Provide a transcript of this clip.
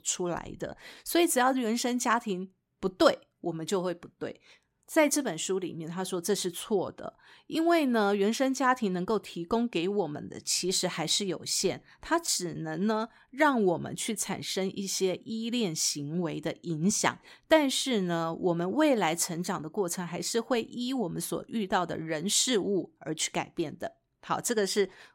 出来的，所以只要原生家庭不对，我们就会不对。在这本书里面，他说这是错的，因为呢，原生家庭能够提供给我们的其实还是有限，它只能呢让我们去产生一些依恋行为的影响。但是呢，我们未来成长的过程还是会依我们所遇到的人事物而去改变的。好，这个是